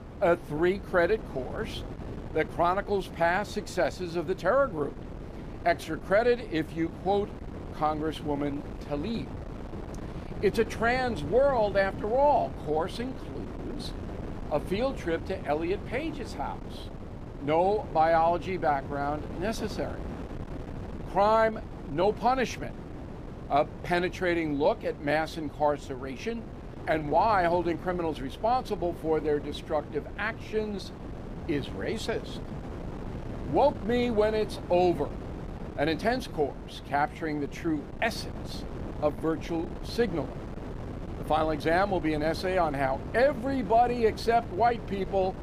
a three-credit course that chronicles past successes of the terror group. extra credit if you quote congresswoman talib. it's a trans world, after all. course includes. A field trip to Elliot Page's house. No biology background necessary. Crime, no punishment. A penetrating look at mass incarceration and why holding criminals responsible for their destructive actions is racist. Woke me when it's over. An intense course capturing the true essence of virtual signaling. The final exam will be an essay on how everybody except white people